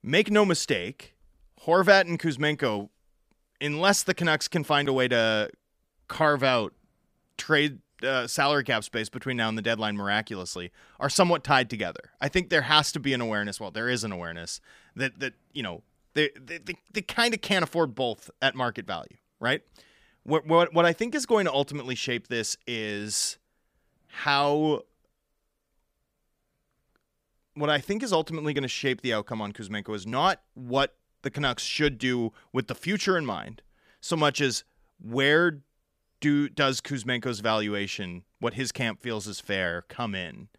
make no mistake horvat and kuzmenko unless the canucks can find a way to Carve out trade uh, salary cap space between now and the deadline. Miraculously, are somewhat tied together. I think there has to be an awareness. Well, there is an awareness that that you know they they, they, they kind of can't afford both at market value, right? What what what I think is going to ultimately shape this is how what I think is ultimately going to shape the outcome on Kuzmenko is not what the Canucks should do with the future in mind, so much as where. Do, does kuzmenko's valuation what his camp feels is fair come in